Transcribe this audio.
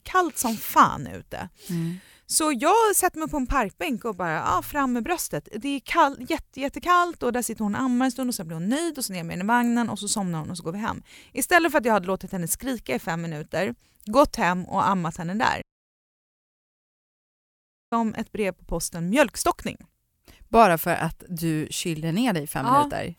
kallt som fan ute. Mm. Så jag sätter mig på en parkbänk och bara, ah, fram med bröstet. Det är jättekallt jätte, jätte kallt. och där sitter hon och ammar en stund och sen blir hon nöjd och så ner med i vagnen och så somnar hon och så går vi hem. Istället för att jag hade låtit henne skrika i fem minuter gått hem och ammat henne där. som ett brev på posten Mjölkstockning. Bara för att du kylde ner dig i fem ja, minuter?